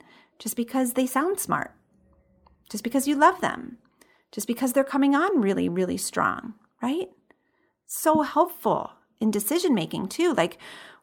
just because they sound smart just because you love them just because they're coming on really really strong right so helpful in decision making too like